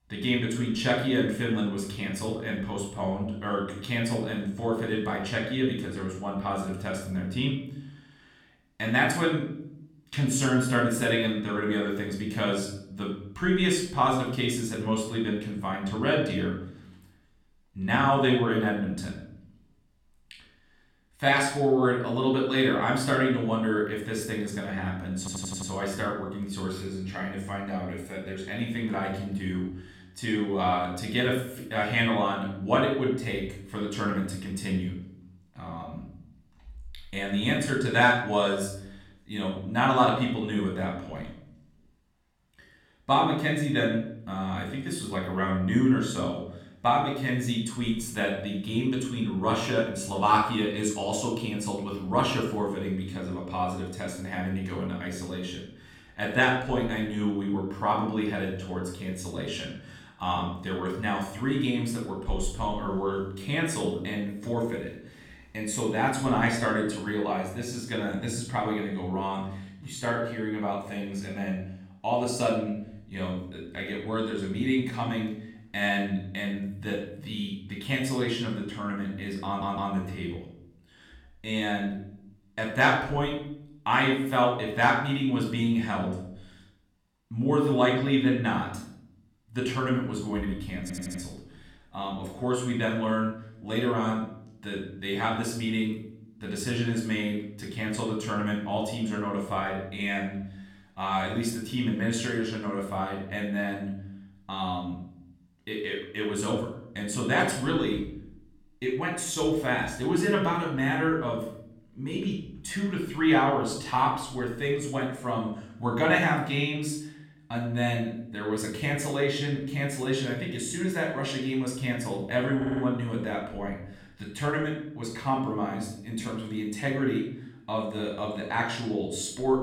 the game between Czechia and Finland was canceled and postponed or canceled and forfeited by Czechia because there was one positive test in their team. And that's when concerns started setting in that there were going to be other things because the previous positive cases had mostly been confined to Red Deer. Now they were in Edmonton. Fast forward a little bit later, I'm starting to wonder if this thing is going to happen. So I start working sources and trying to find out if there's anything that I can do to uh, to get a, f- a handle on what it would take for the tournament to continue. Um, and the answer to that was, you know, not a lot of people knew at that point. Bob McKenzie. Then uh, I think this was like around noon or so bob mckenzie tweets that the game between russia and slovakia is also canceled with russia forfeiting because of a positive test and having to go into isolation at that point i knew we were probably headed towards cancellation um, there were now three games that were postponed or were canceled and forfeited and so that's when i started to realize this is gonna this is probably gonna go wrong you start hearing about things and then all of a sudden you know i get word there's a meeting coming and, and that the the cancellation of the tournament is on the table. And at that point, I felt if that meeting was being held, more than likely than not, the tournament was going to be canceled. Um, of course, we then learn later on that they have this meeting. The decision is made to cancel the tournament. All teams are notified, and uh, at least the team administrators are notified. And then, um, it, it, it was over and so that's really it went so fast it was in about a matter of maybe two to three hours tops where things went from we're gonna have games and then there was a cancellation cancellation i think as soon as that russia game was cancelled everyone knew at that point the tournament was compromised in terms of the integrity of the of the actual